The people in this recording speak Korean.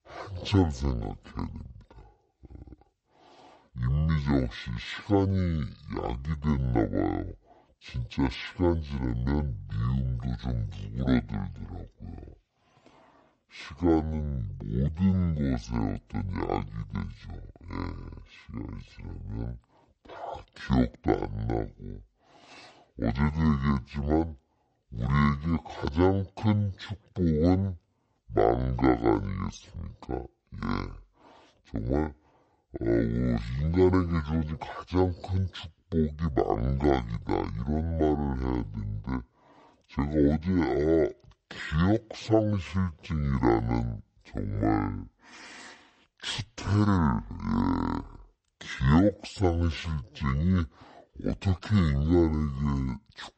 한참 생각해야 됩니다. 임미정 씨, 시간이 약이 됐나 봐요. 진짜 시간 지나면 미움도 좀 누그러들더라고요. 시간은 모든 것에 어떤 약이 되죠. 예, 시간이 지나면 다 기억도 안 나고 어제도 얘기했지만 우리에게 가장 큰 축복은 망각 아니겠습니까? 예, 정말. 어, 아, 뭐 인간에게 주어진 가장 큰 축복이 망각이다 이런 말을 해야 되는데 제가 어제 아, 기억 상실증이라는 정말 추태를 예. 기억 상실증이 어떻게 인간에게